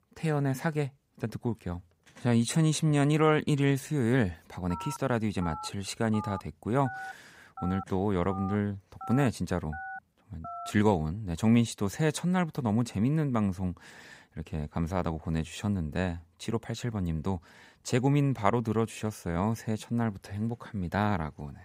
태연의 사계 일단 듣고 올게요. 자, 이천이십년 1월1일 수요일 박원의 키스터 라디오 이제 마칠 시간이 다 됐고요. 오늘 또 여러분들 덕분에 진짜로 정말 즐거운 네, 정민 씨도 새 첫날부터 너무 재밌는 방송 이렇게 감사하다고 보내주셨는데 7 5팔7번님도제 고민 바로 들어주셨어요. 새 첫날부터 행복합니다라고. 네.